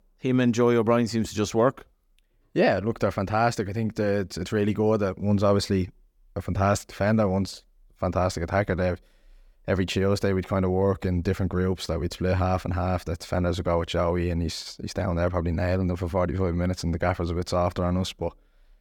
Him and Joey O'Brien seems to just work. Yeah, look, they're fantastic. I think that it's really good that one's obviously a fantastic defender, one's a fantastic attacker. They have every Tuesday we'd kind of work in different groups. That we'd split half and half. The defenders would go with Joey, and he's he's down there probably nailing them for forty five minutes, and the gaffer's a bit softer on us. But